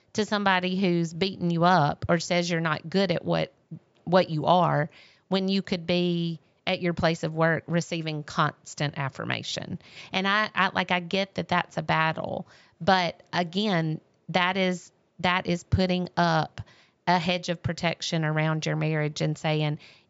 to somebody who's beating you up or says you're not good at what what you are when you could be at your place of work receiving constant affirmation? And I, I like, I get that that's a battle, but again, that is that is putting up a hedge of protection around your marriage and saying